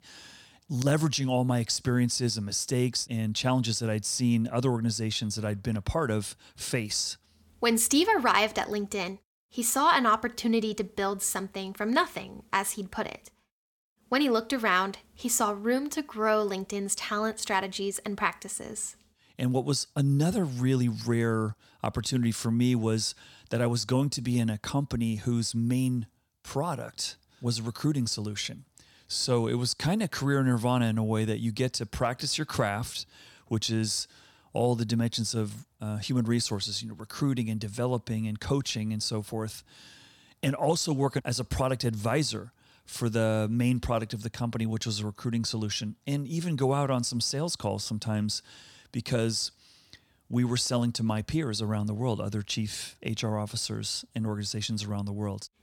leveraging all my experiences and mistakes and challenges that I'd seen other organizations that I'd been a part of face. When Steve arrived at LinkedIn, he saw an opportunity to build something from nothing, as he'd put it. When he looked around, he saw room to grow LinkedIn's talent strategies and practices and what was another really rare opportunity for me was that I was going to be in a company whose main product was a recruiting solution so it was kind of career nirvana in a way that you get to practice your craft which is all the dimensions of uh, human resources you know recruiting and developing and coaching and so forth and also work as a product advisor for the main product of the company which was a recruiting solution and even go out on some sales calls sometimes because we were selling to my peers around the world, other chief HR officers and organizations around the world.